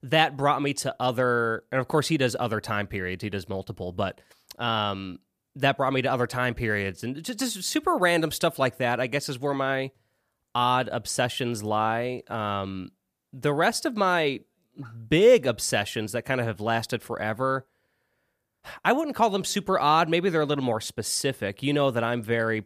that brought me to other, and of course he does other time periods. He does multiple, but um, that brought me to other time periods. And just, just super random stuff like that, I guess, is where my odd obsessions lie. Um, the rest of my big obsessions that kind of have lasted forever, I wouldn't call them super odd. Maybe they're a little more specific. You know that I'm very.